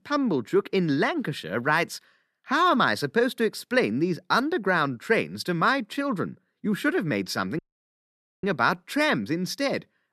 Pumblechook in Lancashire writes How am I supposed to explain these underground trains to my children? You should have made something about trams instead.